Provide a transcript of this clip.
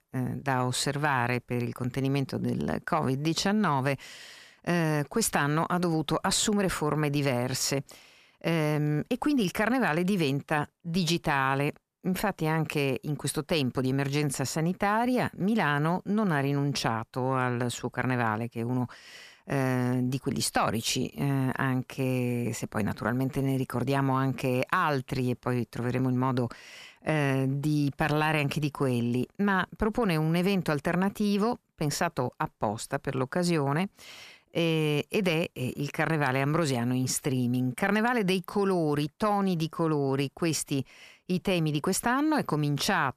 eh, da osservare per il contenimento del Covid-19, eh, quest'anno ha dovuto assumere forme diverse eh, e quindi il carnevale diventa digitale. Infatti anche in questo tempo di emergenza sanitaria Milano non ha rinunciato al suo carnevale, che è uno... Eh, di quelli storici eh, anche se poi naturalmente ne ricordiamo anche altri e poi troveremo il modo eh, di parlare anche di quelli ma propone un evento alternativo pensato apposta per l'occasione eh, ed è il carnevale ambrosiano in streaming carnevale dei colori toni di colori questi i temi di quest'anno è